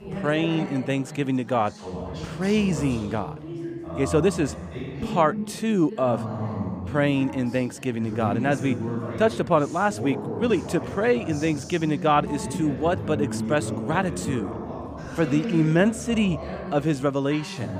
praying in thanksgiving to God, praising God. Okay, so this is part two of praying in thanksgiving to God. And as we touched upon it last week, really to pray in thanksgiving to God is to what but express gratitude for the immensity of his revelation,